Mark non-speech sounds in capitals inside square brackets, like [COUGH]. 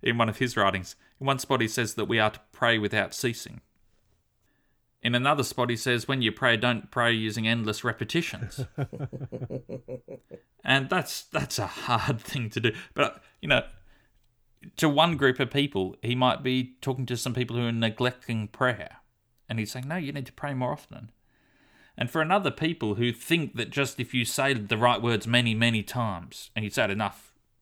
in one of his writings, in one spot he says that we are to pray without ceasing. In another spot, he says, "When you pray, don't pray using endless repetitions," [LAUGHS] and that's that's a hard thing to do. But you know, to one group of people, he might be talking to some people who are neglecting prayer, and he's saying, "No, you need to pray more often." And for another people who think that just if you say the right words many many times, and you say it enough,